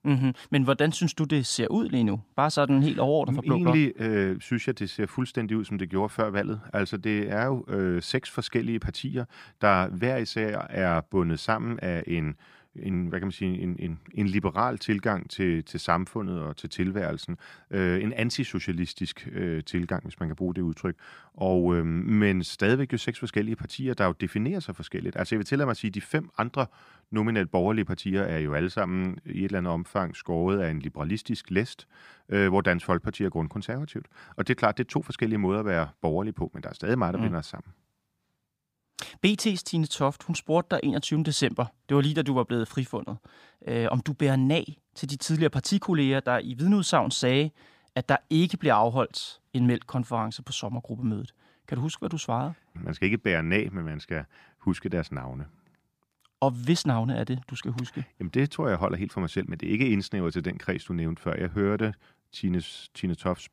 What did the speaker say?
Mm-hmm. Men hvordan synes du, det ser ud lige nu? Bare sådan helt overordnet for Øh, synes jeg, at det ser fuldstændig ud, som det gjorde før valget. Altså, det er jo øh, seks forskellige partier, der hver især er bundet sammen af en en, hvad kan man sige, en, en, en liberal tilgang til, til samfundet og til tilværelsen, øh, en antisocialistisk øh, tilgang, hvis man kan bruge det udtryk, og, øh, men stadigvæk er jo seks forskellige partier, der jo definerer sig forskelligt. Altså jeg vil til at sige, de fem andre nominelt borgerlige partier er jo alle sammen i et eller andet omfang skåret af en liberalistisk læst, øh, hvor Dansk Folkeparti er grundkonservativt. Og det er klart, det er to forskellige måder at være borgerlig på, men der er stadig meget, ja. der binder os sammen. BT's Tine Toft, hun spurgte dig 21. december, det var lige da du var blevet frifundet, øh, om du bærer nag til de tidligere partikolleger, der i vidneudsagen sagde, at der ikke bliver afholdt en meldkonference på sommergruppemødet. Kan du huske, hvad du svarede? Man skal ikke bære nag, men man skal huske deres navne. Og hvis navne er det, du skal huske? Jamen det tror jeg holder helt for mig selv, men det er ikke indsnævret til den kreds, du nævnte før. Jeg hørte Tines, Tine Tofts